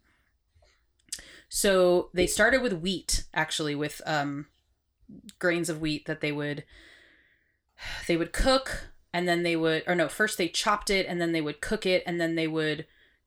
So, they started with wheat, actually, with um, grains of wheat that they would. They would cook and then they would, or no, first they chopped it and then they would cook it and then they would